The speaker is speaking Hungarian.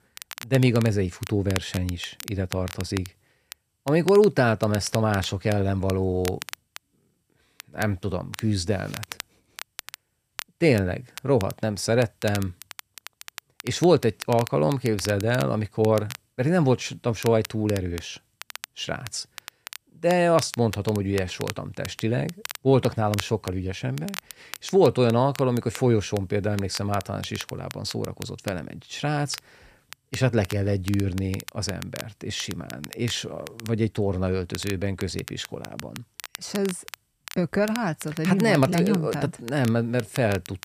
de még a mezei futóverseny is ide tartozik. Amikor utáltam ezt a mások ellen való... Nem tudom, küzdelmet. Tényleg, rohadt, nem szerettem. És volt egy alkalom, képzeld el, amikor, mert én nem voltam soha egy túl erős srác, de azt mondhatom, hogy ügyes voltam testileg, voltak nálam sokkal ügyesebbek, és volt olyan alkalom, amikor folyosón, például emlékszem, általános iskolában szórakozott velem egy srác, és hát le kellett gyűrni az embert, és simán, és a, vagy egy tornaöltözőben, középiskolában. És ez Ökölharcot? Hát nem, hát nem mert, fel